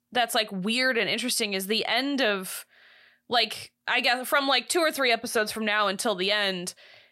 that's like weird and interesting is the end of like I guess from like two or three episodes from now until the end